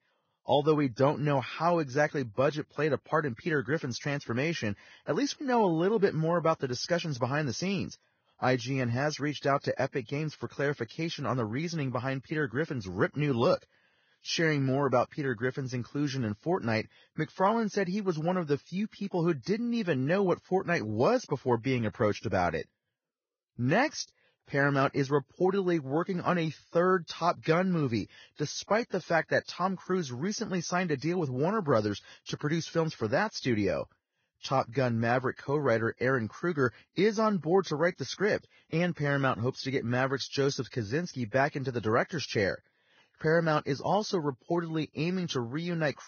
Although we don't know how exactly budget played a part in Peter Griffin's transformation, at least we know a little bit more about the discussions behind the scenes. IGN has reached out to Epic Games for clarification on the reasoning behind Peter Griffin's rip new look. Sharing more about Peter Griffin's inclusion in Fortnite, McFarlane said he was one of the few people who didn't even know what Fortnite was before being approached about it. Next! Paramount is reportedly working on a third Top Gun movie, despite the fact that Tom Cruise recently signed a deal with Warner Brothers to produce films for that studio. Top Gun Maverick co writer Aaron Kruger is on board to write the script, and Paramount hopes to get Maverick's Joseph Kaczynski back into the director's chair. Paramount is also reportedly aiming to reunite